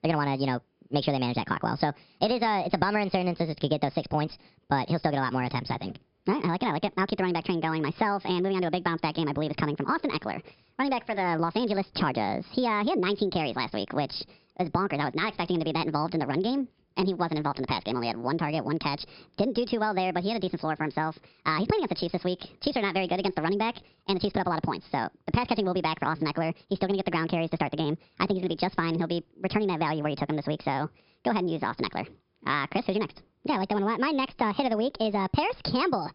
going to want to you know make sure they manage that clock well. So it is a it's a bummer in certain instances to get those six points, but he'll still get a lot more attempts, I think. All right. I like it. I like it. I'll keep the running back train going myself. And moving on to a big bounce back game, I believe, is coming from Austin Eckler, running back for the Los Angeles Chargers. He uh, he had 19 carries last week, which was bonkers. I was not expecting him to be that involved in the run game. And he wasn't involved in the pass game, only had one target, one catch. Didn't do too well there, but he had a decent floor for himself. Uh, he's playing against the Chiefs this week. Chiefs are not very good against the running back, and the Chiefs put up a lot of points. So. The pass catching will be back for Austin Eckler. He's still going to get the ground carries to start the game. I think he's going to be just fine, and he'll be returning that value where you took him this week. So go ahead and use Austin Eckler. Uh, Chris, who's your next? Yeah, I like that one a lot. My next uh, hit of the week is uh, Paris Campbell